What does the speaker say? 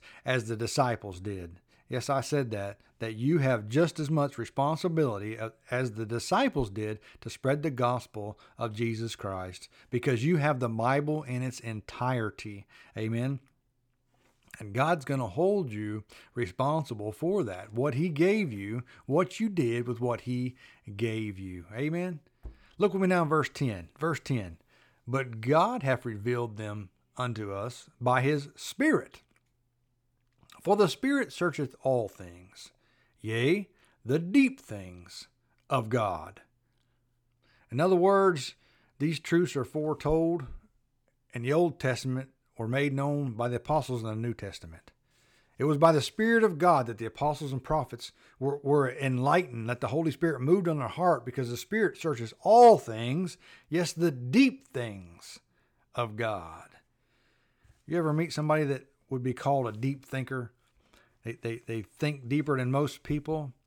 as the disciples did. Yes, I said that, that you have just as much responsibility as the disciples did to spread the gospel of Jesus Christ because you have the Bible in its entirety. Amen? And God's going to hold you responsible for that, what He gave you, what you did with what He gave you. Amen? Look with me now in verse 10. Verse 10 But God hath revealed them unto us by His Spirit. For well, the Spirit searcheth all things, yea, the deep things of God. In other words, these truths are foretold in the Old Testament or made known by the Apostles in the New Testament. It was by the Spirit of God that the apostles and prophets were, were enlightened, that the Holy Spirit moved on their heart, because the Spirit searches all things, yes, the deep things of God. You ever meet somebody that would be called a deep thinker? They, they, they think deeper than most people.